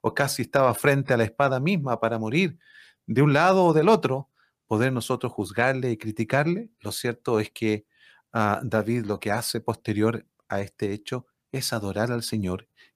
o casi estaba frente a la espada misma para morir, de un lado o del otro, poder nosotros juzgarle y criticarle. Lo cierto es que uh, David lo que hace posterior a este hecho es adorar al Señor,